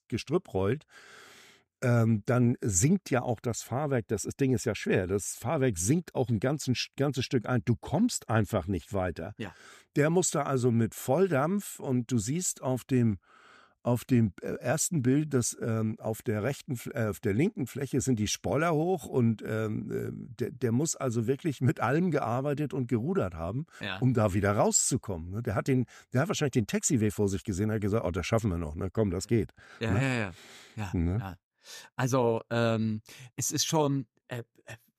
Gestrüpp rollt. Dann sinkt ja auch das Fahrwerk. Das Ding ist ja schwer. Das Fahrwerk sinkt auch ein ganzes, ganzes Stück ein. Du kommst einfach nicht weiter. Ja. Der muss da also mit Volldampf und du siehst auf dem auf dem ersten Bild, dass auf der rechten auf der linken Fläche sind die Spoiler hoch und der, der muss also wirklich mit allem gearbeitet und gerudert haben, ja. um da wieder rauszukommen. Der hat den der hat wahrscheinlich den Taxiway vor sich gesehen, hat gesagt, oh, das schaffen wir noch. Komm, das geht. ja also ähm, es ist schon äh,